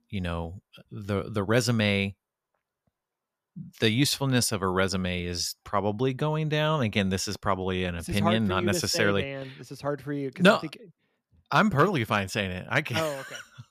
you know, the the resume, the usefulness of a resume is probably going down. Again, this is probably an this opinion, not necessarily. Say, this is hard for you because no, I'm totally fine saying it. I can't. Oh,